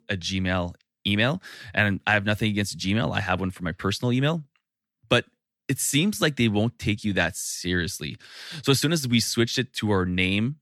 a gmail email and i have nothing against gmail i have one for my personal email but it seems like they won't take you that seriously. So, as soon as we switched it to our name,